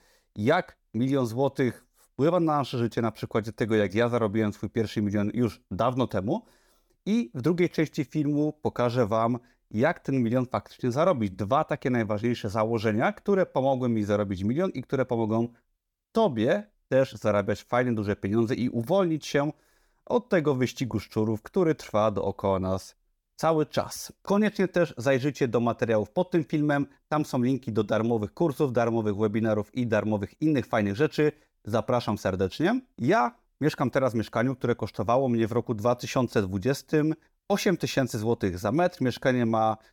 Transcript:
jak milion złotych wpływa na nasze życie Na przykładzie tego, jak ja zarobiłem swój pierwszy milion już dawno temu i w drugiej części filmu pokażę Wam, jak ten milion faktycznie zarobić. Dwa takie najważniejsze założenia, które pomogły mi zarobić milion i które pomogą Tobie też zarabiać fajne, duże pieniądze i uwolnić się od tego wyścigu szczurów, który trwa dookoła nas cały czas. Koniecznie też zajrzyjcie do materiałów pod tym filmem. Tam są linki do darmowych kursów, darmowych webinarów i darmowych innych fajnych rzeczy. Zapraszam serdecznie. Ja. Mieszkam teraz w mieszkaniu, które kosztowało mnie w roku 2020 8000 złotych za metr. Mieszkanie ma